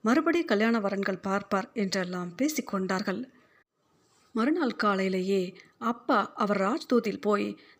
மறுபடி கல்யாண வரன்கள் பார்ப்பார் என்றெல்லாம் பேசிக்கொண்டார்கள் மறுநாள் காலையிலேயே அப்பா அவர் ராஜ்தூதியில் போய்